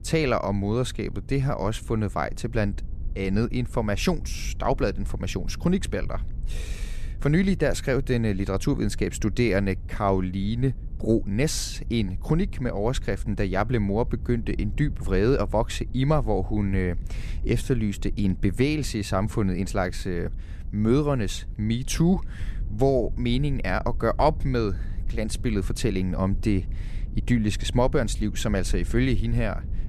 taler om moderskabet, det har også fundet vej til blandt andet informations, dagbladet informations, For nylig der skrev den litteraturvidenskabsstuderende Karoline Brunes en kronik med overskriften, der jeg blev mor, begyndte en dyb vrede at vokse i mig, hvor hun øh, efterlyste en bevægelse i samfundet, en slags øh, mødrenes me too, hvor meningen er at gøre op med glansbilledet fortællingen om det idylliske småbørnsliv, som altså ifølge hende her,